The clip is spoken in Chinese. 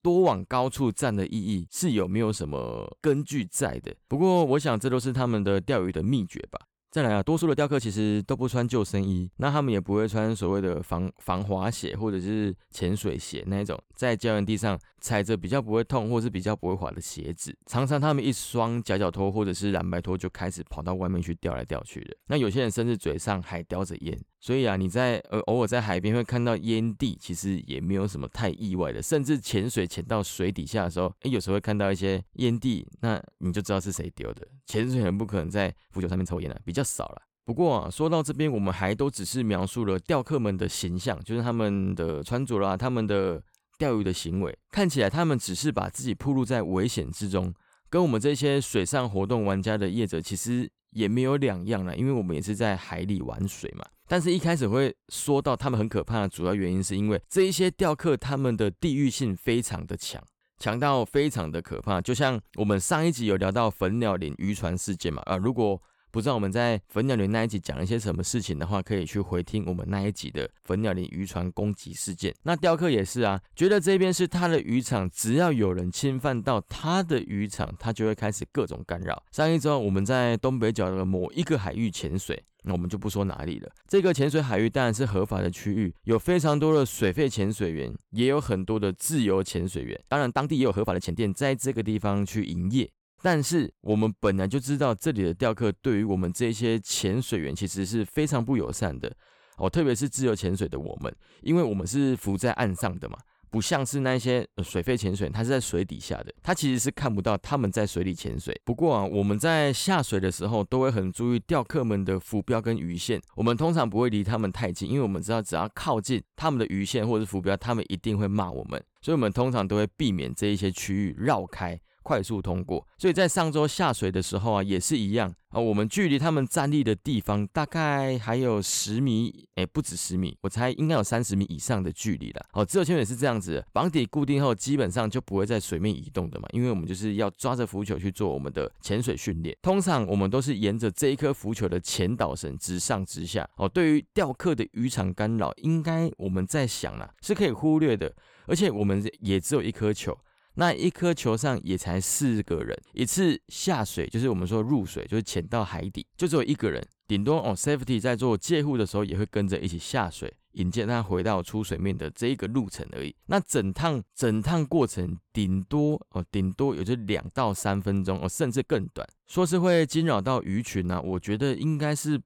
多往高处站的意义是有没有什么根据在的？不过，我想这都是他们的钓鱼的秘诀吧。再来啊，多数的雕刻其实都不穿救生衣，那他们也不会穿所谓的防防滑鞋或者是潜水鞋那一种，在胶原地上踩着比较不会痛或是比较不会滑的鞋子，常常他们一双夹脚拖或者是蓝白拖就开始跑到外面去钓来钓去的。那有些人甚至嘴上还叼着烟。所以啊，你在呃偶尔在海边会看到烟蒂，其实也没有什么太意外的。甚至潜水潜到水底下的时候，哎、欸，有时候会看到一些烟蒂，那你就知道是谁丢的。潜水很不可能在浮球上面抽烟了，比较少了。不过、啊、说到这边，我们还都只是描述了钓客们的形象，就是他们的穿着啦、啊，他们的钓鱼的行为，看起来他们只是把自己暴露在危险之中。跟我们这些水上活动玩家的业者其实也没有两样了，因为我们也是在海里玩水嘛。但是，一开始会说到他们很可怕的主要原因，是因为这一些雕刻他们的地域性非常的强，强到非常的可怕。就像我们上一集有聊到粉鸟岭渔船事件嘛，啊，如果。不知道我们在粉鸟林那一集讲了一些什么事情的话，可以去回听我们那一集的粉鸟林渔船攻击事件。那雕刻也是啊，觉得这边是他的渔场，只要有人侵犯到他的渔场，他就会开始各种干扰。上一周我们在东北角的某一个海域潜水，那我们就不说哪里了。这个潜水海域当然是合法的区域，有非常多的水费潜水员，也有很多的自由潜水员。当然，当地也有合法的潜店在这个地方去营业。但是我们本来就知道这里的钓客对于我们这些潜水员其实是非常不友善的哦，特别是自由潜水的我们，因为我们是浮在岸上的嘛，不像是那些水肺潜水员，他是在水底下的，他其实是看不到他们在水里潜水。不过啊，我们在下水的时候都会很注意钓客们的浮标跟鱼线，我们通常不会离他们太近，因为我们知道只要靠近他们的鱼线或者是浮标，他们一定会骂我们，所以我们通常都会避免这一些区域，绕开。快速通过，所以在上周下水的时候啊，也是一样啊。我们距离他们站立的地方大概还有十米，哎，不止十米，我猜应该有三十米以上的距离了。哦，只有潜水是这样子，绑底固定后，基本上就不会在水面移动的嘛，因为我们就是要抓着浮球去做我们的潜水训练。通常我们都是沿着这一颗浮球的前导绳直上直下。哦，对于钓客的渔场干扰，应该我们在想啦，是可以忽略的，而且我们也只有一颗球。那一颗球上也才四个人，一次下水就是我们说入水，就是潜到海底，就只有一个人，顶多哦，Safety 在做借护的时候也会跟着一起下水，引荐他回到出水面的这一个路程而已。那整趟整趟过程，顶多哦，顶多也就两到三分钟哦，甚至更短。说是会惊扰到鱼群呢、啊，我觉得应该是